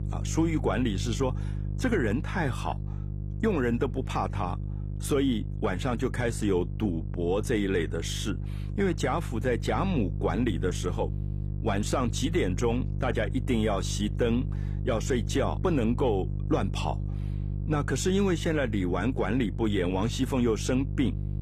啊。疏于管理是说这个人太好，用人都不怕他。所以晚上就开始有赌博这一类的事，因为贾府在贾母管理的时候，晚上几点钟大家一定要熄灯、要睡觉，不能够乱跑。那可是因为现在李纨管理不严，王熙凤又生病